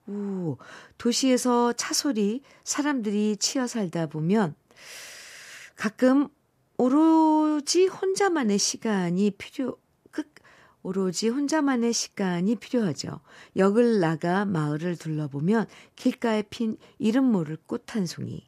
우, 도시에서 차소리, 사람들이 치어 살다 보면 가끔 오로지 혼자만의 시간이 필요. 오로지 혼자만의 시간이 필요하죠. 역을 나가 마을을 둘러보면 길가에 핀 이름모를 꽃한 송이